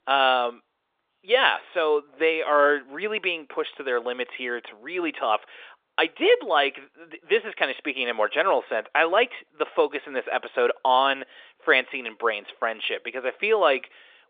Um. Yeah. So they are really being pushed to their limits here. It's really tough. I did like this. Is kind of speaking in a more general sense. I liked the focus in this episode on Francine and Brain's friendship because I feel like